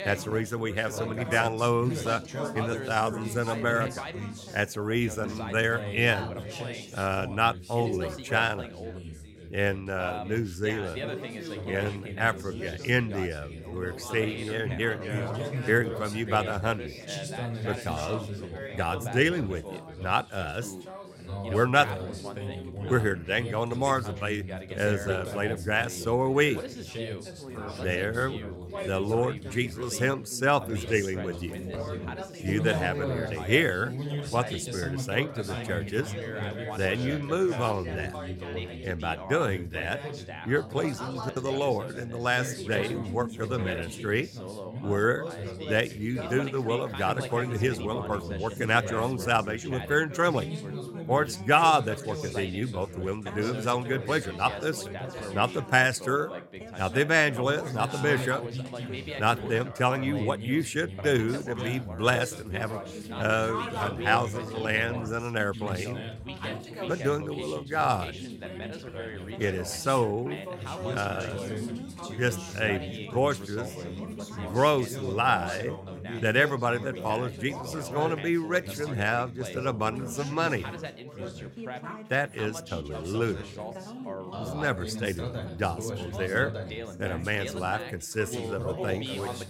That's the reason we have so many downloads uh, in the thousands in America. That's the reason they're in uh, not only China, in uh, New Zealand, in Africa, India. We're seeing you and hearing me. Hearing from you by the hundreds, because God's dealing with you, not us. We're nothing. We're here today and going to Mars as a blade of grass. So are we. There, the Lord Jesus Himself is dealing with you. You that have an ear to hear what the Spirit is saying to the churches, then you move on that, and by doing that, you're pleasing to the Lord in the last day work of the ministry, we're that you do the will of god according to his will a person working out your own salvation with fear and trembling for it's god that's working in you both the will and the do of his own good pleasure not this not the pastor not the evangelist not the bishop not them telling you what you should do to be blessed and have uh, and houses and lands and an airplane but doing the will of god it is so uh, just a boisterous gross lie that everybody that follows jesus is going to be rich and have just an abundance of money. that is totally ludicrous. it's never stated in the gospels there that a man's life consists of the things which